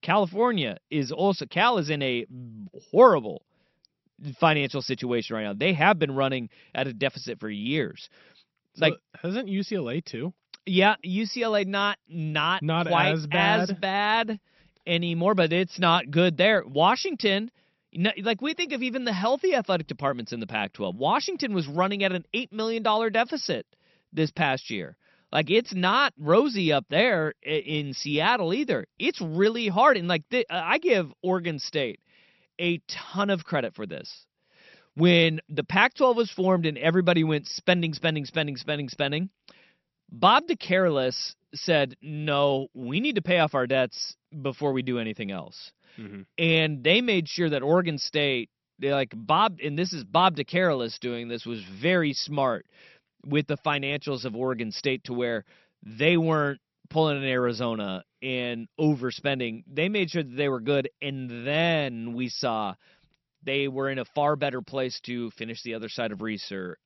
California is also Cal is in a horrible financial situation right now. They have been running at a deficit for years. Like, so, hasn't UCLA too? Yeah, UCLA, not, not, not quite as bad. as bad anymore, but it's not good there. Washington, like we think of even the healthy athletic departments in the Pac 12. Washington was running at an $8 million deficit this past year. Like it's not rosy up there in Seattle either. It's really hard. And like the, I give Oregon State a ton of credit for this. When the Pac 12 was formed and everybody went spending, spending, spending, spending, spending, spending bob the careless said no we need to pay off our debts before we do anything else mm-hmm. and they made sure that oregon state they like bob and this is bob the careless doing this was very smart with the financials of oregon state to where they weren't pulling in arizona and overspending they made sure that they were good and then we saw they were in a far better place to finish the other side of reese or